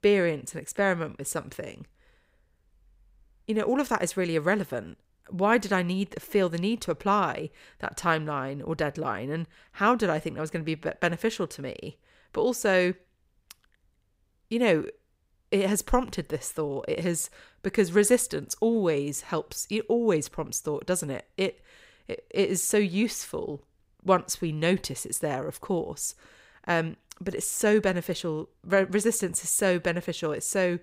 and experiment with something. you know, all of that is really irrelevant. Why did I need to feel the need to apply that timeline or deadline, and how did I think that was going to be beneficial to me? But also, you know, it has prompted this thought. It has because resistance always helps. It always prompts thought, doesn't it? It it, it is so useful once we notice it's there. Of course, um, but it's so beneficial. Re- resistance is so beneficial. It's so